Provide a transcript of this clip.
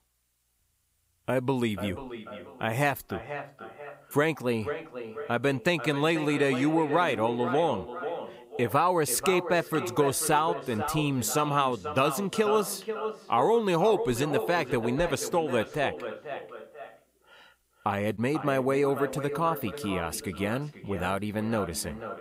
I believe you. I have to. Frankly, I've been thinking lately that you were right all along. If our escape efforts go south and Team somehow doesn't kill us, our only hope is in the fact that we never stole their tech. I had made my way over to the coffee kiosk again without even noticing.